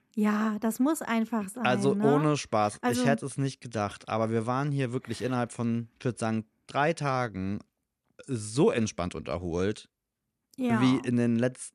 Ja, das muss einfach sein. Also, ohne Spaß. Also ich hätte es nicht gedacht. Aber wir waren hier wirklich innerhalb von, ich würde sagen, drei Tagen so entspannt und erholt ja. wie in den